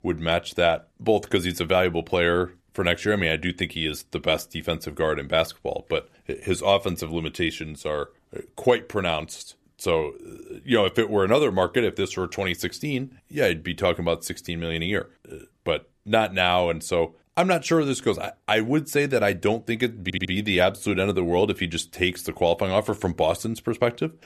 would match that, both because he's a valuable player for next year. I mean, I do think he is the best defensive guard in basketball, but his offensive limitations are quite pronounced. So, you know, if it were another market, if this were 2016, yeah, I'd be talking about 16 million a year. But not now, and so I'm not sure where this goes. I, I would say that I don't think it'd be the absolute end of the world if he just takes the qualifying offer from Boston's perspective.